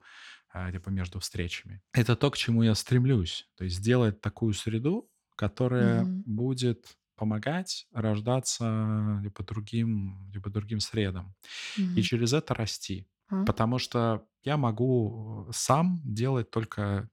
либо типа, между встречами. Это то, к чему я стремлюсь. То есть сделать такую среду, которая uh-huh. будет помогать рождаться либо другим либо другим средам угу. и через это расти угу. потому что я могу сам делать только